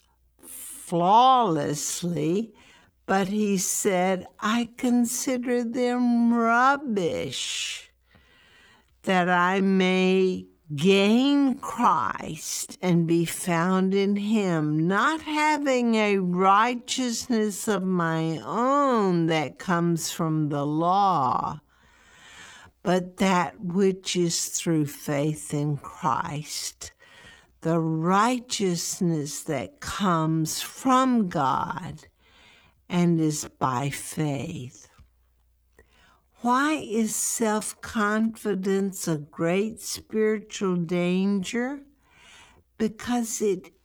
flawlessly. But he said, I consider them rubbish. That I may gain Christ and be found in Him, not having a righteousness of my own that comes from the law, but that which is through faith in Christ, the righteousness that comes from God and is by faith. Why is self confidence a great spiritual danger? Because it